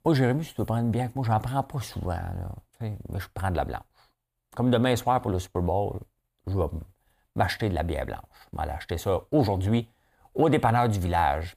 Oh, Jérémy, si tu veux prendre une bière, moi, j'en prends pas souvent. Là. Fait, mais je prends de la blanche. Comme demain soir pour le Super Bowl, je vais m'acheter de la bière blanche. Je vais aller acheter ça aujourd'hui au dépanneurs du village.